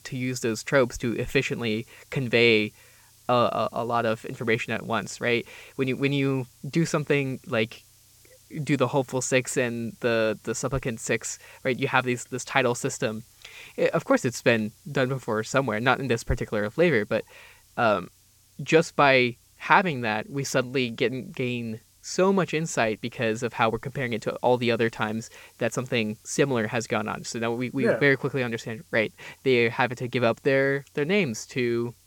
to use those tropes to efficiently convey. A, a lot of information at once right when you when you do something like do the hopeful six and the the supplicant six right you have these this title system it, of course it's been done before somewhere not in this particular flavor but um, just by having that we suddenly get gain so much insight because of how we're comparing it to all the other times that something similar has gone on so now we, we yeah. very quickly understand right they have to give up their their names to